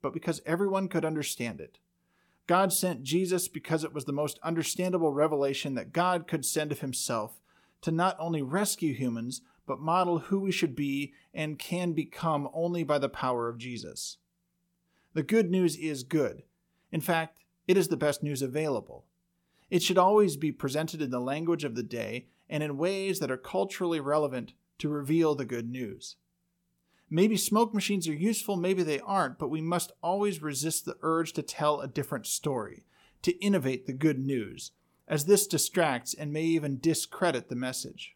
but because everyone could understand it. God sent Jesus because it was the most understandable revelation that God could send of Himself to not only rescue humans, but model who we should be and can become only by the power of Jesus. The good news is good. In fact, it is the best news available. It should always be presented in the language of the day and in ways that are culturally relevant to reveal the good news maybe smoke machines are useful maybe they aren't but we must always resist the urge to tell a different story to innovate the good news as this distracts and may even discredit the message